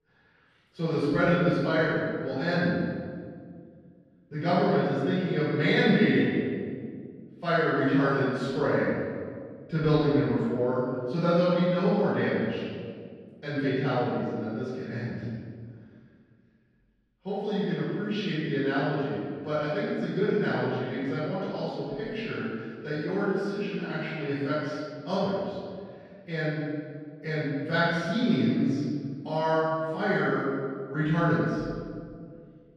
So the spread of this fire will end. The government is thinking of mandating fire retardant spray to building number 4 so that there'll be no more damage and fatalities and that this can end. Hopefully you can appreciate the analogy, but I think it's a good analogy because I want to also picture that your decision actually affects others. And and vaccines are fire retardants.